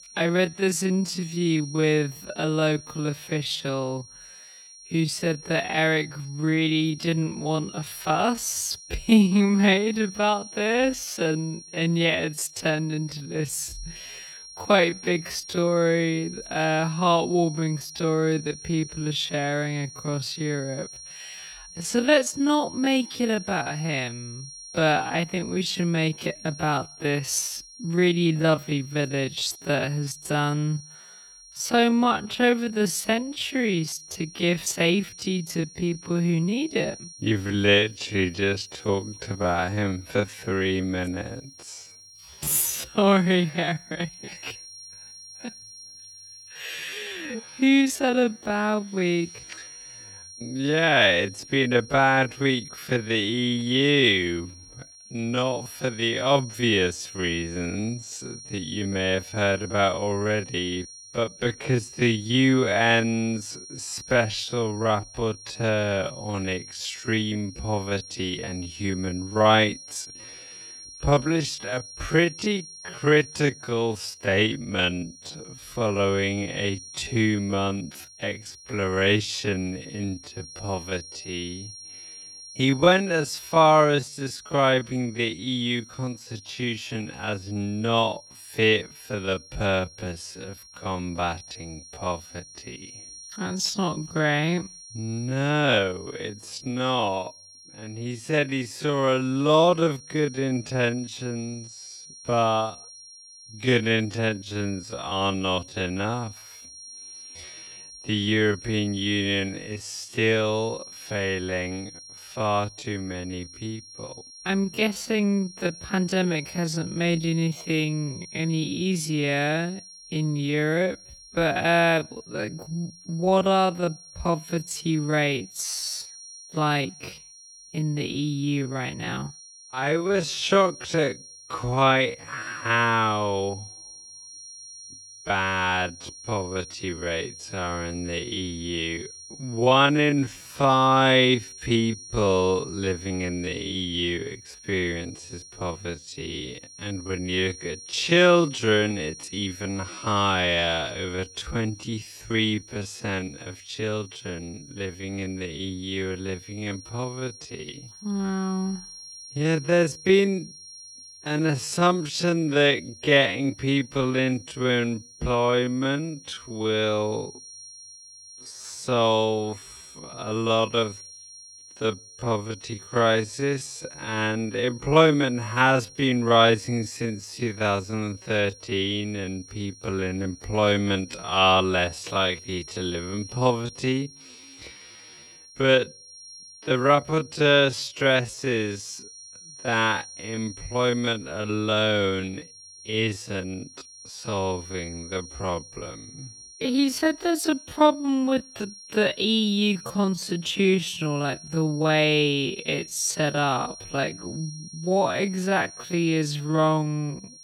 I read this interview with a local official who said that Eric really didn't want a fuss being made about this, and and yet it's turned into this quite big story, a heartwarming story that people are sharing across Europe. So let's not make it about him, but I think we should make it about this really lovely village. That has done so much over the centuries to give safety to people who need it. You've literally just talked about him for three minutes. Sorry, Eric. Who's had a bad week? Yeah, it's been a bad week for the EU, not for the obvious reasons that you may have heard about already, but because the UN's Special Rapporteur on Extreme Poverty and Human Rights published a pretty critical statement following a two month exploration into poverty. He went as far as describing the EU constitution as not fit for the purpose of combating poverty. That's not great. No, it's not. And he said he saw a lot of good intentions, but good intentions are not enough. The European Union is still failing far too many people. I'm guessing the pandemic hasn't made anything any easier in Europe. But uh, like, what are the poverty rates like in the EU right now? I was shocked at quite how. Bad poverty rates are in the EU. One in five people living in the EU experiences poverty. And when you look at children, it's even higher. Over 23% of children living in the EU are living in poverty. Wow. Yeah, there's been an assumption that getting people into employment will solve a lot of the poverty crisis. And employment has been rising since 2013, and people in employment are less likely to live in poverty. But the rapporteur stresses. That employment alone isn't solving the problem. He said there's a problem with the, the EU constitution, or like the way it's set up. Like, what exactly is wrong